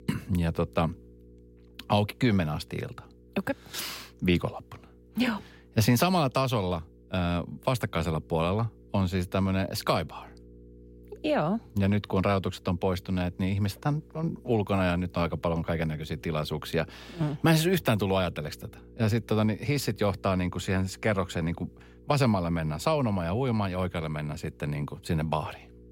Ja tota, auki kymmen asti iltaan okay. viikonloppuna. Joo. Ja siinä samalla tasolla vastakkaisella puolella on siis tämmöinen Skybar. Joo. Ja nyt kun rajoitukset on poistuneet, niin ihmiset on ulkona ja nyt on aika paljon kaiken näköisiä tilaisuuksia. Mm-hmm. Mä en siis yhtään tullut ajatelleeksi tätä. Ja sitten tota, niin hissit johtaa niin kuin siihen siis kerrokseen, niin kuin vasemmalla mennään saunomaan ja uimaan ja oikealle mennään sitten niin kuin sinne